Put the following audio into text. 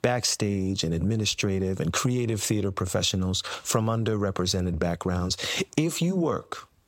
backstage and administrative and creative theater professionals from underrepresented backgrounds. If you work